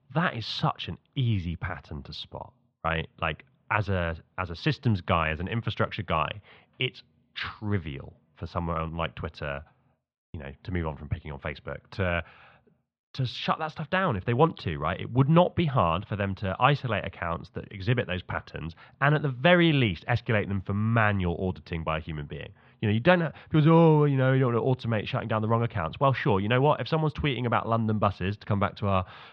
that is such an easy pattern to spot right like as a as a systems guy as an infrastructure guy it's trivial for someone like twitter you know to move on from picking on facebook to to shut that stuff down, if they want to, right? It would not be hard for them to isolate accounts that exhibit those patterns, and at the very least escalate them for manual auditing by a human being. You know, you don't because oh, you know, you don't want to automate shutting down the wrong accounts. Well, sure. You know what? If someone's tweeting about London buses, to come back to our